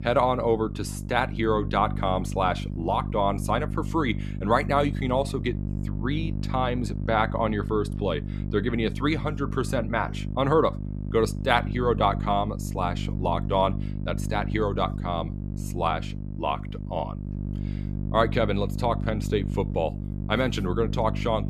Head on over to stathero.com/slash locked on. Sign up for free, and right now you can also get three times back on your first play. They're giving you a three hundred percent match. Unheard of. Go to stathero.com/slash locked on. That's stathero.com. Slash locked on. All right, Kevin, let's talk Penn State football. I mentioned we're going to talk Sean